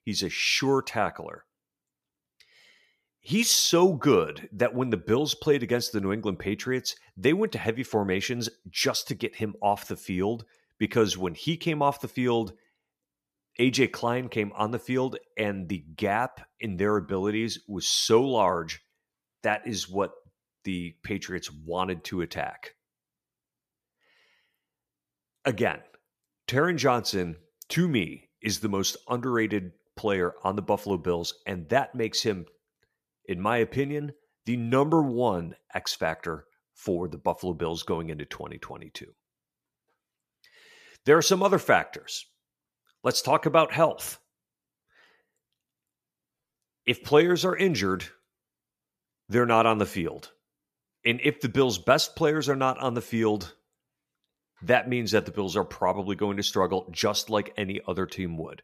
He's a sure tackler. He's so good that when the Bills played against the New England Patriots, they went to heavy formations just to get him off the field because when he came off the field, AJ Klein came on the field, and the gap in their abilities was so large, that is what the Patriots wanted to attack. Again, Taron Johnson, to me, is the most underrated player on the Buffalo Bills, and that makes him, in my opinion, the number one X factor for the Buffalo Bills going into 2022. There are some other factors. Let's talk about health. If players are injured, they're not on the field. And if the Bills' best players are not on the field, that means that the Bills are probably going to struggle just like any other team would.